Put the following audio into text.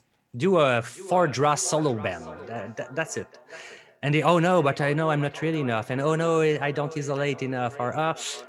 do a four-draw solo band. That, that, that's it. And they, oh no, but I know I'm not really enough. And oh no, I don't isolate enough. or uh,